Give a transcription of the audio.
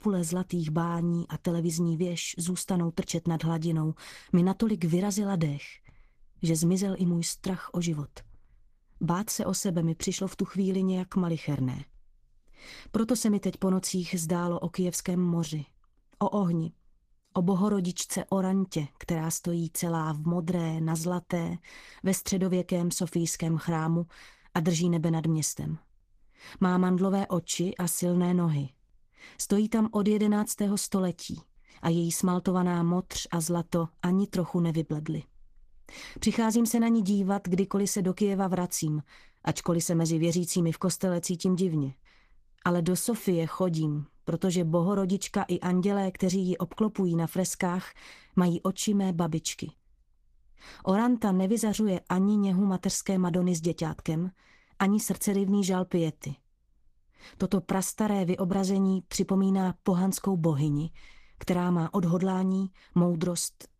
zlatých bání a televizní věž zůstanou trčet nad hladinou, mi natolik vyrazila dech, že zmizel i můj strach o život. Bát se o sebe mi přišlo v tu chvíli nějak malicherné. Proto se mi teď po nocích zdálo o Kijevském moři, o ohni, o bohorodičce Orantě, která stojí celá v modré, na zlaté, ve středověkém sofijském chrámu a drží nebe nad městem. Má mandlové oči a silné nohy. Stojí tam od jedenáctého století a její smaltovaná motř a zlato ani trochu nevybledly. Přicházím se na ní dívat, kdykoliv se do Kijeva vracím, ačkoliv se mezi věřícími v kostele cítím divně. Ale do Sofie chodím, protože bohorodička i andělé, kteří ji obklopují na freskách, mají oči mé babičky. Oranta nevyzařuje ani něhu materské Madony s děťátkem, ani srdcerivný žal pěty. Toto prastaré vyobrazení připomíná pohanskou bohyni, která má odhodlání, moudrost